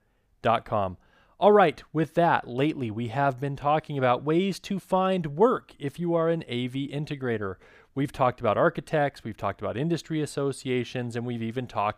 All right, with that, lately we have been talking about ways to find work if you are an AV integrator. We've talked about architects, we've talked about industry associations, and we've even